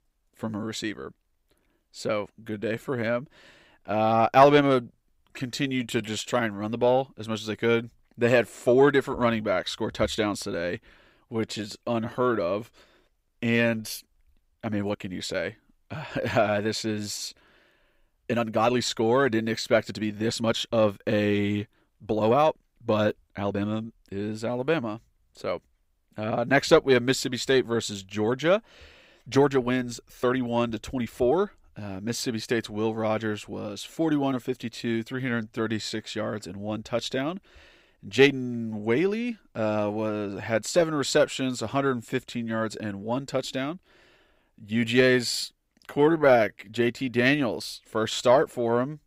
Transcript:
from a receiver. So, good day for him. Uh, Alabama continued to just try and run the ball as much as they could. They had four different running backs score touchdowns today, which is unheard of. And, i mean what can you say uh, this is an ungodly score i didn't expect it to be this much of a blowout but alabama is alabama so uh, next up we have mississippi state versus georgia georgia wins 31 to 24 mississippi state's will rogers was 41 or 52 336 yards and one touchdown Jaden Whaley uh, was, had seven receptions, 115 yards, and one touchdown. UGA's quarterback, JT Daniels, first start for him